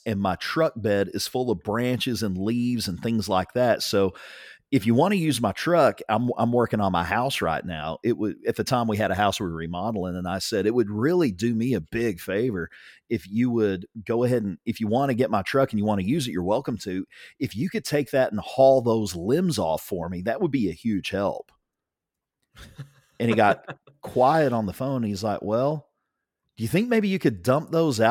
and my truck bed is full of branches and leaves and things like that. So, if you want to use my truck, I'm, I'm working on my house right now. It was, At the time, we had a house we were remodeling, and I said, It would really do me a big favor if you would go ahead and, if you want to get my truck and you want to use it, you're welcome to. If you could take that and haul those limbs off for me, that would be a huge help. and he got quiet on the phone. And he's like, Well, do you think maybe you could dump those